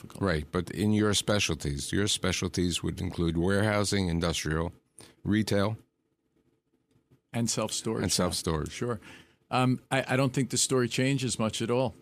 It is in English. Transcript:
Right. But in your specialties, your specialties would include warehousing, industrial, retail, and self storage. And yeah. self storage. Sure. Um, I, I don't think the story changes much at all.